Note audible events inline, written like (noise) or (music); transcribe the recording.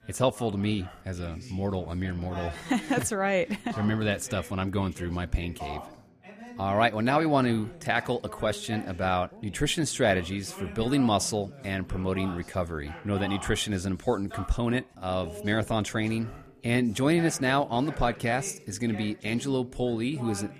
it's helpful to me as a mortal, a mere mortal. (laughs) That's right. (laughs) to remember that stuff when I'm going through my pain cave. All right. Well, now we want to tackle a question about nutrition strategies for building muscle and promoting recovery. You know that nutrition is an important component of marathon training. And joining us now on the podcast is going to be Angelo Poli, who is a